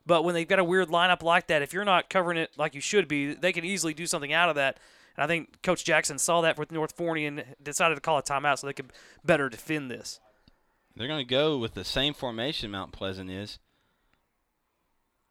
But when they've got a weird lineup like that, if you're not covering it like you should be, they can easily do something out of that. And I think Coach Jackson saw that with North Forney and decided to call a timeout so they could better defend this. They're going to go with the same formation. Mount Pleasant is